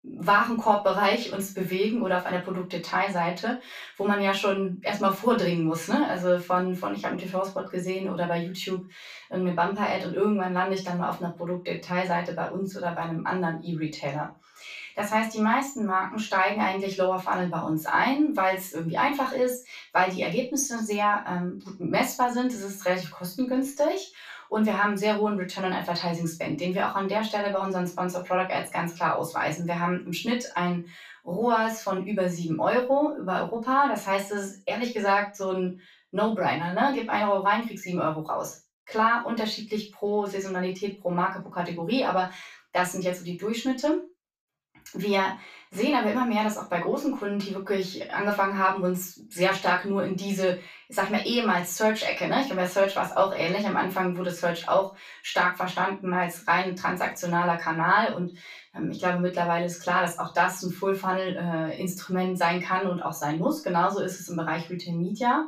Warenkorbbereich uns bewegen oder auf einer Produktdetailseite, wo man ja schon erstmal vordringen muss. Ne? Also von, von ich habe einen TV-Spot gesehen oder bei YouTube irgendeine Bumper-Ad und irgendwann lande ich dann mal auf einer Produktdetailseite bei uns oder bei einem anderen E-Retailer. Das heißt, die meisten Marken steigen eigentlich Lower Funnel bei uns ein, weil es irgendwie einfach ist, weil die Ergebnisse sehr ähm, gut messbar sind. Es ist relativ kostengünstig und wir haben einen sehr hohen Return on Advertising Spend, den wir auch an der Stelle bei unseren Sponsor Product Ads ganz klar ausweisen. Wir haben im Schnitt ein Roas von über 7 Euro über Europa. Das heißt, es ist ehrlich gesagt so ein No-Brainer. Ne? Gib 1 Euro rein, kriegst 7 Euro raus. Klar, unterschiedlich pro Saisonalität, pro Marke, pro Kategorie, aber das sind jetzt so die Durchschnitte. Wir sehen aber immer mehr, dass auch bei großen Kunden, die wirklich angefangen haben, uns sehr stark nur in diese, sag ich sag mal, ehemals Search-Ecke. Ne? Ich meine Search war es auch ähnlich. Am Anfang wurde Search auch stark verstanden als rein transaktionaler Kanal. Und ähm, ich glaube, mittlerweile ist klar, dass auch das ein Full-Funnel-Instrument äh, sein kann und auch sein muss. Genauso ist es im Bereich Retail Media,